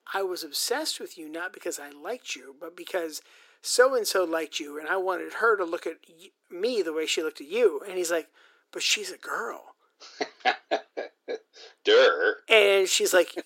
i was obsessed with you not because i liked you but because so and so liked you and i wanted her to look at y- me the way she looked at you and he's like but she's a girl and she's like